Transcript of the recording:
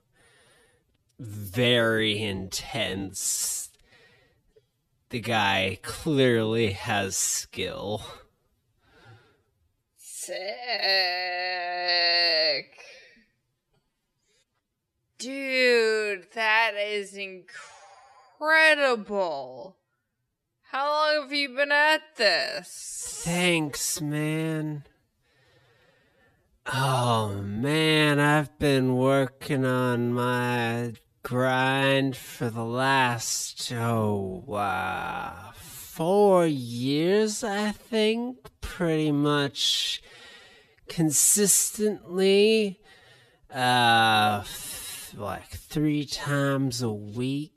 very intense. The guy clearly has skill. Sick, dude! That is incredible. How long have you been at this? Thanks, man. Oh man, I've been working on my grind for the last oh, uh, four years, I think, pretty much consistently, uh, f- like three times a